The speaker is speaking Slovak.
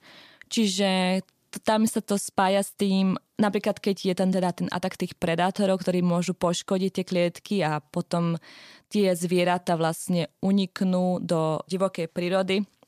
čiže tam sa to spája s tým, napríklad keď je tam teda ten atak tých predátorov, ktorí môžu poškodiť tie klietky a potom tie zvieratá vlastne uniknú do divokej prírody.